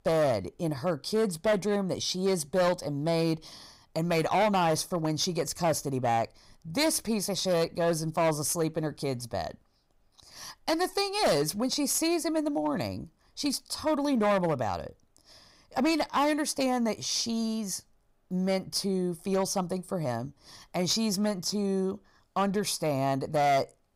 bed in her kid's bedroom that she has built and made and made all nice for when she gets custody back, this piece of shit goes and falls asleep in her kid's bed. And the thing is, when she sees him in the morning, she's totally normal about it. I mean, I understand that she's meant to feel something for him, and she's meant to understand that